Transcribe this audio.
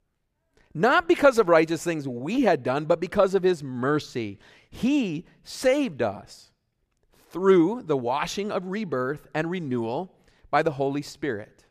Not because of righteous things we had done, but because of His mercy. He saved us through the washing of rebirth and renewal. By the Holy Spirit,